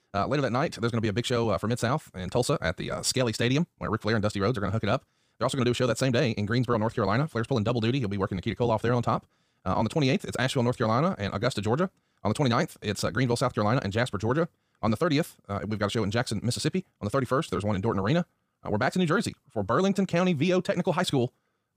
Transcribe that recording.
Uh, later that night, there's going to be a big show uh, for Mid South and Tulsa at the uh, scaly Stadium, where Rick Flair and Dusty Rhodes are going to hook it up. They're also going to do a show that same day in Greensboro, North Carolina. Flair's pulling double duty; he'll be working Nikita Koloff there on top. Uh, on the twenty eighth, it's Asheville, North Carolina, and Augusta, Georgia. On the 29th, it's uh, Greenville, South Carolina, and Jasper, Georgia. On the 30th, uh, we've got a show in Jackson, Mississippi. On the 31st, there's one in Dorton Arena. Uh, we're back to New Jersey for Burlington County VO Technical High School.